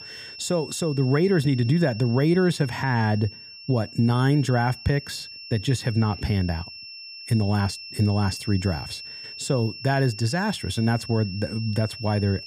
So, so the Raiders need to do that. The Raiders have had what nine draft picks that just have not panned out in the last in the last three drafts. So that is disastrous, and that's where the, that's why they